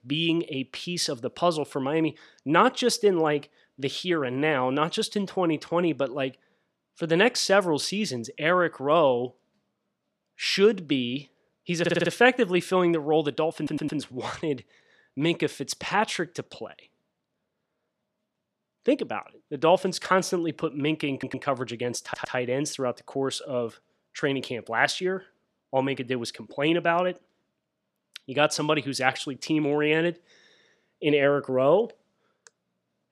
being a piece of the puzzle for Miami, not just in like the here and now, not just in 2020, but like for the next several seasons, Eric Rowe, should be, he's effectively filling the role the Dolphins wanted Minka Fitzpatrick to play. Think about it. The Dolphins constantly put Minka in coverage against tight ends throughout the course of training camp last year. All Minka did was complain about it. You got somebody who's actually team oriented in Eric Rowe.